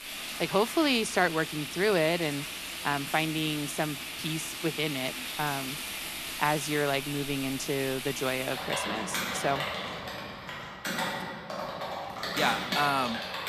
like hopefully start working through it and um, finding some peace within it um, as you're like moving into the joy of christmas so yeah um